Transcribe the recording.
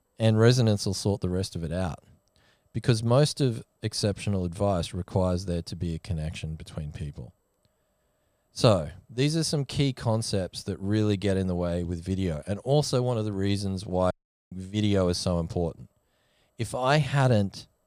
and resonance will sort the rest of it out. Because most of exceptional advice requires there to be a connection between people. So, these are some key concepts that really get in the way with video. And also, one of the reasons why think video is so important. If I hadn't